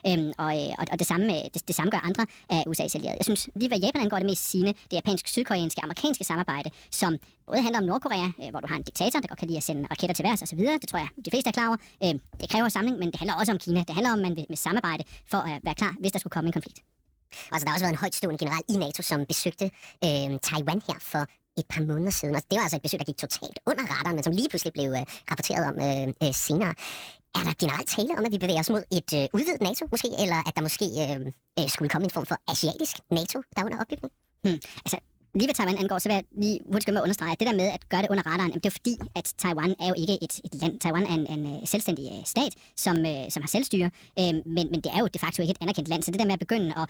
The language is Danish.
øhm, og, øh, og, og det, samme, øh, det, det samme gør andre af USA's allierede. Jeg synes, lige hvad Japan angår er det mest sine det japansk-sydkoreanske-amerikanske samarbejde, som... Både handler om Nordkorea, hvor du har en diktator, der godt kan lide at sende raketter til værs, og videre. Det tror jeg, de fleste er klar over. Det kræver samling, men det handler også om Kina. Det handler om, at man vil med samarbejde for at være klar, hvis der skulle komme en konflikt. Og altså, der har også været en højtstående general i NATO, som besøgte øh, Taiwan her for et par måneder siden. Og det var altså et besøg, der gik totalt under radaren, men som lige pludselig blev øh, rapporteret om øh, øh, senere. Er der generelt tale om, at vi bevæger os mod et øh, udvidet NATO, måske, eller at der måske øh, øh, skulle komme en form for asiatisk NATO, der er under opbygning? Hmm. Altså. Lige ved Taiwan angår, så vil jeg lige med at understrege, at det der med at gøre det under radaren, det er jo fordi, at Taiwan er jo ikke et, et land. Taiwan er en, en selvstændig stat, som, som har selvstyre, men, men det er jo de facto ikke et anerkendt land. Så det der med at begynde at